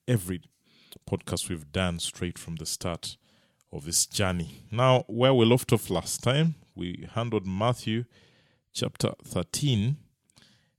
every. Podcast We've done straight from the start of this journey. Now, where we left off last time, we handled Matthew chapter 13